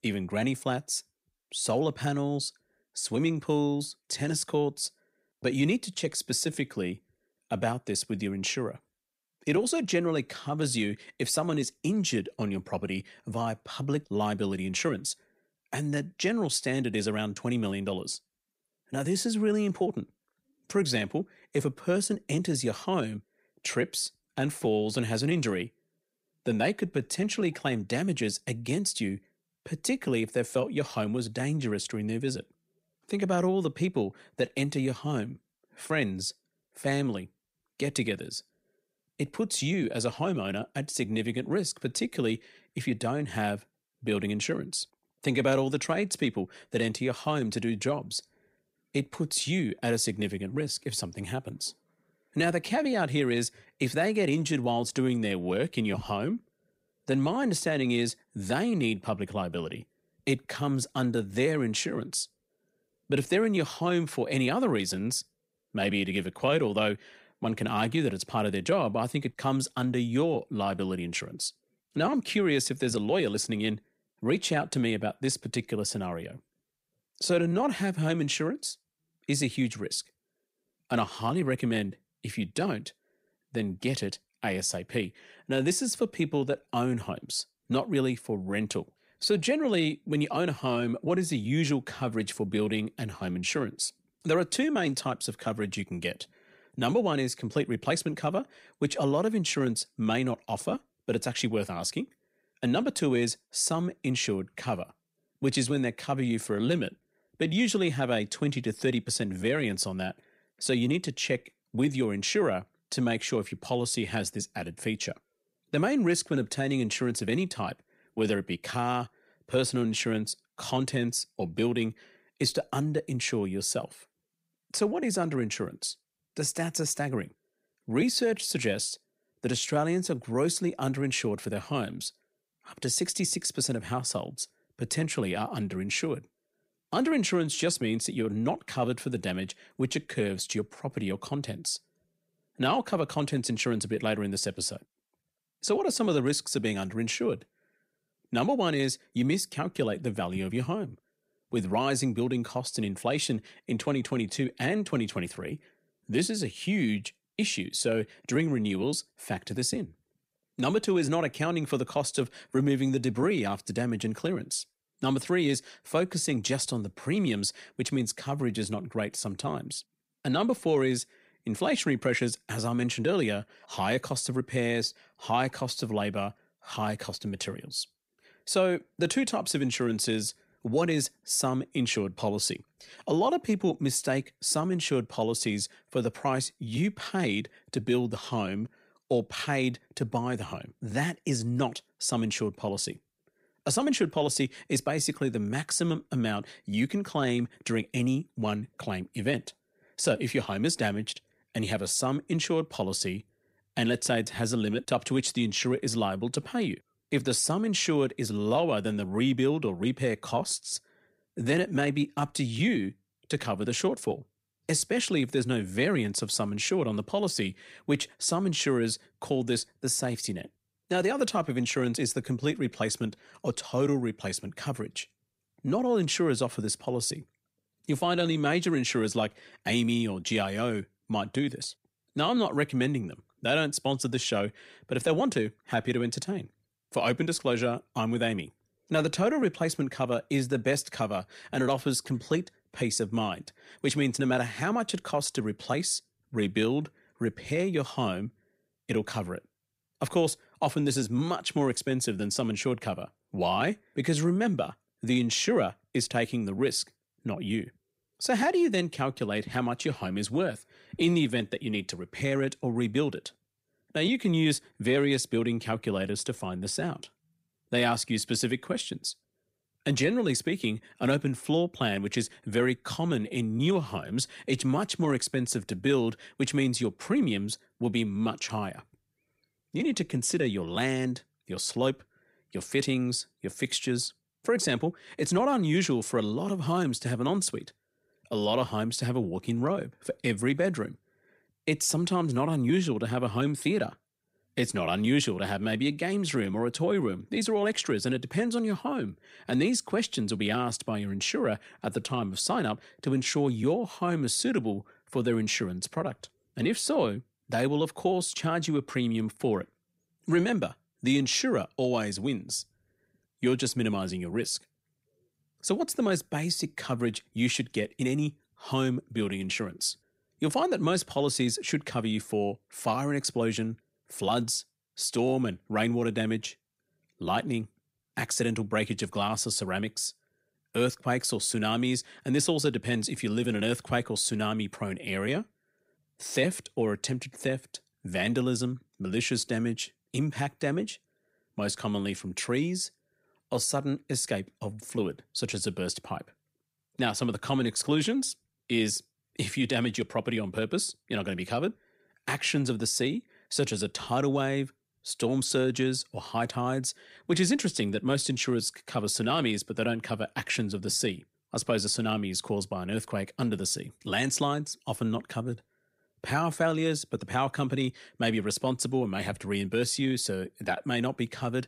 even granny flats, solar panels, swimming pools, tennis courts. But you need to check specifically about this with your insurer. It also generally covers you if someone is injured on your property via public liability insurance. And the general standard is around $20 million. Now, this is really important. For example, if a person enters your home, trips and falls and has an injury, then they could potentially claim damages against you, particularly if they felt your home was dangerous during their visit. Think about all the people that enter your home friends, family, get togethers. It puts you as a homeowner at significant risk, particularly if you don't have building insurance. Think about all the tradespeople that enter your home to do jobs. It puts you at a significant risk if something happens. Now, the caveat here is if they get injured whilst doing their work in your home, then my understanding is they need public liability. It comes under their insurance. But if they're in your home for any other reasons, maybe to give a quote, although one can argue that it's part of their job, I think it comes under your liability insurance. Now, I'm curious if there's a lawyer listening in. Reach out to me about this particular scenario. So, to not have home insurance is a huge risk. And I highly recommend if you don't, then get it ASAP. Now, this is for people that own homes, not really for rental. So, generally, when you own a home, what is the usual coverage for building and home insurance? There are two main types of coverage you can get. Number one is complete replacement cover, which a lot of insurance may not offer, but it's actually worth asking. And number two is some insured cover, which is when they cover you for a limit, but usually have a 20 to 30% variance on that. So you need to check with your insurer to make sure if your policy has this added feature. The main risk when obtaining insurance of any type, whether it be car, personal insurance, contents, or building, is to underinsure yourself. So what is under insurance? The stats are staggering. Research suggests that Australians are grossly underinsured for their homes. Up to 66% of households potentially are underinsured. Underinsurance just means that you're not covered for the damage which occurs to your property or contents. Now, I'll cover contents insurance a bit later in this episode. So, what are some of the risks of being underinsured? Number one is you miscalculate the value of your home. With rising building costs and inflation in 2022 and 2023, this is a huge issue. So, during renewals, factor this in. Number two is not accounting for the cost of removing the debris after damage and clearance. Number three is focusing just on the premiums, which means coverage is not great sometimes. And number four is inflationary pressures, as I mentioned earlier, higher cost of repairs, higher cost of labor, higher cost of materials. So the two types of insurances, is what is some insured policy? A lot of people mistake some insured policies for the price you paid to build the home, or paid to buy the home. That is not some insured policy. A sum insured policy is basically the maximum amount you can claim during any one claim event. So if your home is damaged and you have a sum insured policy, and let's say it has a limit up to which the insurer is liable to pay you. If the sum insured is lower than the rebuild or repair costs, then it may be up to you to cover the shortfall. Especially if there's no variance of some insured on the policy, which some insurers call this the safety net. Now, the other type of insurance is the complete replacement or total replacement coverage. Not all insurers offer this policy. You'll find only major insurers like Amy or GIO might do this. Now, I'm not recommending them, they don't sponsor this show, but if they want to, happy to entertain. For open disclosure, I'm with Amy. Now the total replacement cover is the best cover and it offers complete peace of mind, which means no matter how much it costs to replace, rebuild, repair your home, it'll cover it. Of course, often this is much more expensive than some insured cover. Why? Because remember, the insurer is taking the risk, not you. So how do you then calculate how much your home is worth in the event that you need to repair it or rebuild it? Now you can use various building calculators to find this out they ask you specific questions and generally speaking an open floor plan which is very common in newer homes it's much more expensive to build which means your premiums will be much higher you need to consider your land your slope your fittings your fixtures for example it's not unusual for a lot of homes to have an ensuite a lot of homes to have a walk-in robe for every bedroom it's sometimes not unusual to have a home theatre it's not unusual to have maybe a games room or a toy room. These are all extras and it depends on your home. And these questions will be asked by your insurer at the time of sign up to ensure your home is suitable for their insurance product. And if so, they will of course charge you a premium for it. Remember, the insurer always wins. You're just minimising your risk. So, what's the most basic coverage you should get in any home building insurance? You'll find that most policies should cover you for fire and explosion floods, storm and rainwater damage, lightning, accidental breakage of glass or ceramics, earthquakes or tsunamis, and this also depends if you live in an earthquake or tsunami prone area, theft or attempted theft, vandalism, malicious damage, impact damage, most commonly from trees, or sudden escape of fluid such as a burst pipe. Now, some of the common exclusions is if you damage your property on purpose, you're not going to be covered, actions of the sea, such as a tidal wave, storm surges, or high tides, which is interesting that most insurers cover tsunamis, but they don't cover actions of the sea. I suppose a tsunami is caused by an earthquake under the sea. Landslides, often not covered. Power failures, but the power company may be responsible and may have to reimburse you, so that may not be covered.